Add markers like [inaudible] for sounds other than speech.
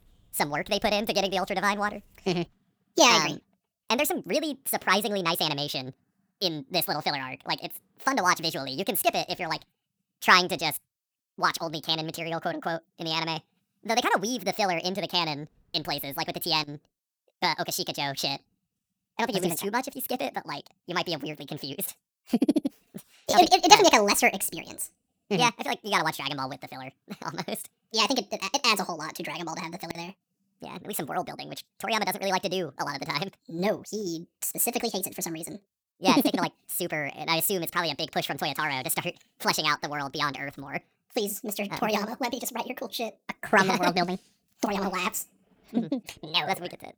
some work they put into getting the ultra divine water. Mm-hmm. Yeah, I um, agree. And there's some really surprisingly nice animation in this little filler arc. Like it's fun to watch visually you can skip it if you're like trying to just watch only canon material quote-unquote in the anime though they kind of weave the filler into the canon in places like with the tn uh okashika joe shit i don't think you Most lose too sure. much if you skip it but like you might be a weirdly confused [laughs] it would definitely uh, be like a lesser experience Mm-hmm. Yeah, I feel like you got to watch Dragon Ball with the filler almost. Yeah, I think it, it it adds a whole lot to Dragon Ball to have the filler there. Yeah, at least some world building, which Toriyama doesn't really like to do a lot of the time. No, he specifically hates it for some reason. Yeah, it's taken to [laughs] like super and I assume it's probably a big push from Toyotaro to start fleshing out the world beyond Earth more. Please, Mr. Toriyama, um, yeah. let me just write your cool shit. A crumb of world building. [laughs] Toriyama laughs. Mm-hmm. [laughs] no, well, that's when we get to. It.